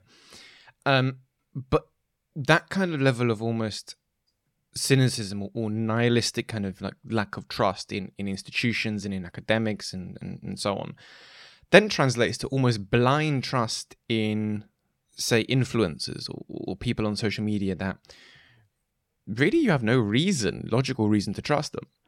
Um, but that kind of level of almost cynicism or, or nihilistic kind of like lack of trust in, in institutions and in academics and, and, and so on, then translates to almost blind trust in. Say influencers or, or people on social media that really you have no reason, logical reason to trust them.